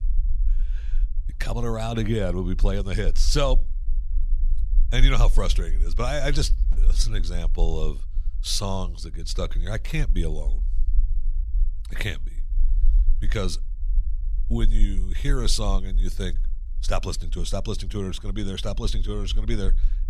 You're coming around again, we'll be playing the hits. So, and you know how frustrating it is. But I, I just—it's an example of songs that get stuck in head. I can't be alone. I can't be, because when you hear a song and you think, "Stop listening to it. Stop listening to it. Or it's going to be there. Stop listening to it. Or it's going to be there,"